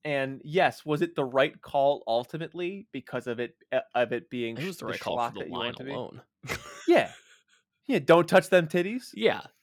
and yes was it the right call ultimately because of it of it being that the, the right call for the that line you want to alone. Yeah. Yeah, don't touch them titties. Yeah.